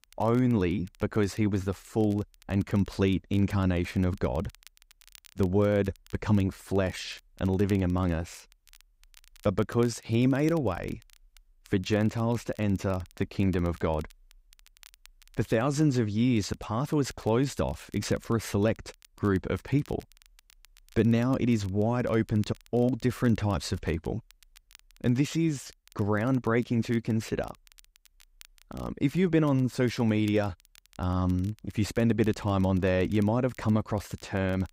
only because he was the full and complete incarnation of God, the Word becoming flesh and living among us, but because he made a way for Gentiles to enter the kingdom of God. For thousands of years, the path was closed off except for a select group of people. But now it is wide open to all different types of people. And this is groundbreaking to consider. Um, if you've been on social media, um, if you spend a bit of time on there, you might have come across the term,